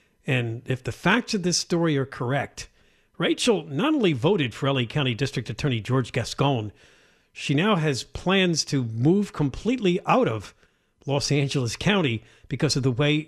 And if the facts of this story are correct, Rachel not only voted for LA County District Attorney George Gascon, she now has plans to move completely out of Los Angeles County because of the way